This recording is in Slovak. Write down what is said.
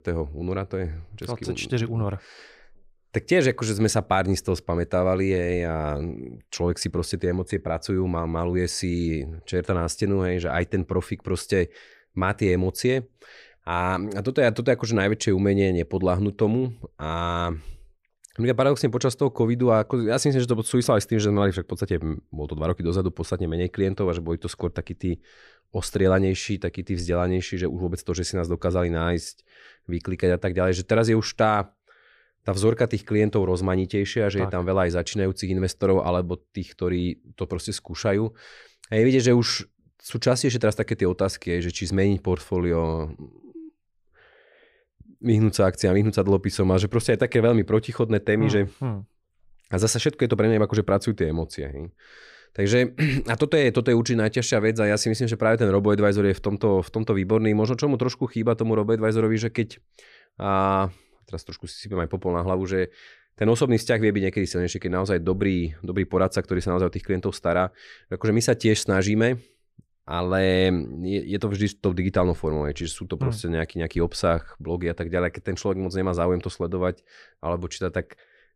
února, to je český... 24. února. Tak tiež, akože sme sa pár dní z toho spamätávali, aj, a človek si proste tie emócie pracujú, maluje si čerta na stenu, aj, že aj ten profik proste má tie emócie. A, a toto je, toto je akože najväčšie umenie nepodláhnuť tomu. A, a paradoxne počas toho covidu, a ako, ja si myslím, že to súvislo aj s tým, že sme mali však v podstate, bol to dva roky dozadu, podstatne menej klientov a že boli to skôr takí tí ostrielanejší, takí tí vzdelanejší, že už vôbec to, že si nás dokázali nájsť, vyklikať a tak ďalej, že teraz je už tá, tá vzorka tých klientov rozmanitejšia, že tak. je tam veľa aj začínajúcich investorov, alebo tých, ktorí to proste skúšajú. A je vidieť, že už sú častejšie teraz také tie otázky, že či zmeniť portfólio, vyhnúť sa akciám, vyhnúť sa dlhopisom a že proste aj také veľmi protichodné témy, mm. že a zase všetko je to pre mňa, že akože pracujú tie emócie. Hej. Takže a toto je, toto je určite najťažšia vec a ja si myslím, že práve ten RoboAdvisor je v tomto, v tomto výborný. Možno čo mu trošku chýba tomu RoboAdvisorovi, že keď, a teraz trošku si sypem aj popol na hlavu, že ten osobný vzťah vie byť niekedy silnejší, keď naozaj dobrý, dobrý poradca, ktorý sa naozaj o tých klientov stará. že akože my sa tiež snažíme, ale je to vždy s tou digitálnou formou, čiže sú to proste nejaký nejaký obsah, blogy a tak ďalej, keď ten človek moc nemá záujem to sledovať alebo čítať, tak